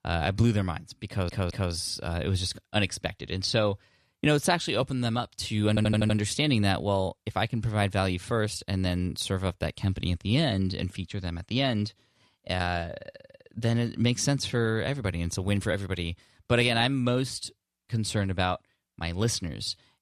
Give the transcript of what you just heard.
uh, I blew their minds because uh, it was just unexpected. And so, you know, it's actually opened them up to understanding that, well, if I can provide value first and then serve up that company at the end and feature them at the end, uh, then it makes sense for everybody and it's a win for everybody. But again, I'm most concerned about my listeners